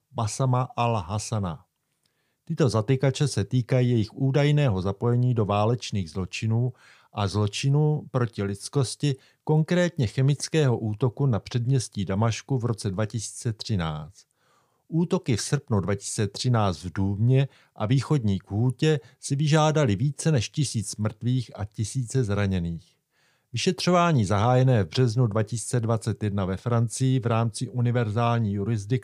Basama Al-Hasana. Tyto zatykače se týkají jejich údajného zapojení do válečných zločinů, a zločinu proti lidskosti, konkrétně chemického útoku na předměstí Damašku v roce 2013. Útoky v srpnu 2013 v Důvně a východní Kůtě si vyžádali více než tisíc mrtvých a tisíce zraněných. Vyšetřování zahájené v březnu 2021 ve Francii v rámci univerzální